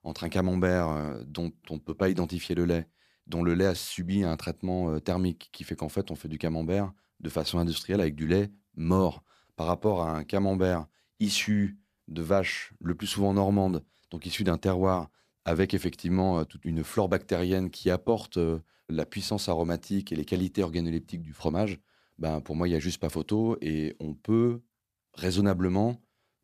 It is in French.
entre un camembert dont, dont on ne peut pas identifier le lait, dont le lait a subi un traitement thermique, qui fait qu'en fait on fait du camembert de façon industrielle avec du lait mort, par rapport à un camembert issu de vaches, le plus souvent normandes, donc issu d'un terroir, avec effectivement toute une flore bactérienne qui apporte euh, la puissance aromatique et les qualités organoleptiques du fromage, ben, pour moi, il n'y a juste pas photo. Et on peut raisonnablement